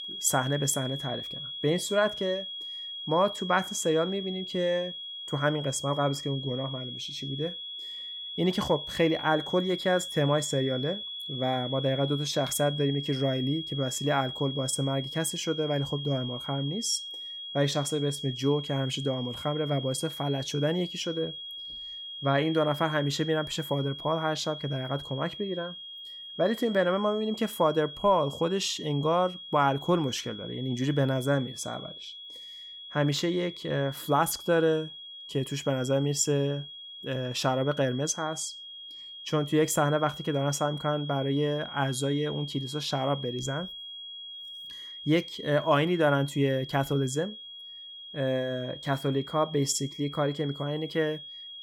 صحنه به صحنه تعریف کردن به این صورت که ما تو بحث سیال میبینیم که تو همین قسمت قبل که اون گناه معلوم بشه چی بوده اینه که خب خیلی الکل یکی از تمای سریاله و ما دقیقا دو تا شخصیت داریم که رایلی که به وسیله الکل باعث مرگی کسی شده ولی خب دائم الخمر نیست و یک شخصیت به اسم جو که همیشه دائم الخمره و باعث فلج شدن یکی شده و این دو نفر همیشه میرن پیش فادر پال هر شب که دقیقا کمک بگیرن ولی تو این برنامه ما میبینیم که فادر پال خودش انگار با الکل مشکل داره یعنی اینجوری به میرسه اولش همیشه یک فلاسک داره که توش به نظر میرسه شراب قرمز هست چون توی یک صحنه وقتی که دارن سعی میکنن برای اعضای اون کلیسا شراب بریزن یک آینی دارن توی کاتولیزم کاتولیکا بیسیکلی کاری که میکنن اینه